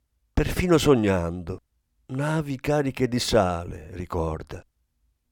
perfino sognando. Navi cariche di sale, ricorda.